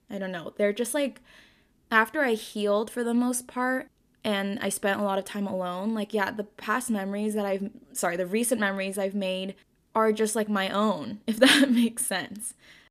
I don't know, they're just like after I healed for the most part and I spent a lot of time alone, like, yeah, the past memories that I've, sorry, the recent memories I've made are just like my own, if that makes sense.